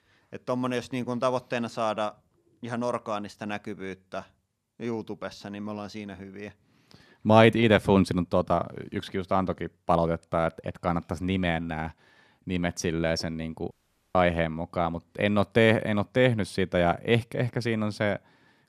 Että jos niinku on tavoitteena saada ihan orgaanista näkyvyyttä YouTubessa, niin me ollaan siinä hyviä. Mä idea tuota, yksi just palautetta, että et kannattaisi nimeä nämä nimet silleen sen niinku aiheen mukaan, mutta en, ole te, tehnyt sitä ja ehkä, ehkä siinä on se,